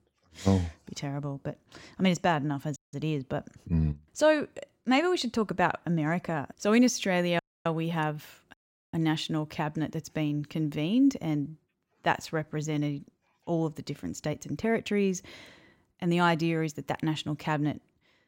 oh. be terrible. But I mean, it's bad enough as it is. But mm. so, maybe we should talk about America. So, in Australia, we have a national cabinet that's been convened and that's represented all of the different states and territories. And the idea is that that national cabinet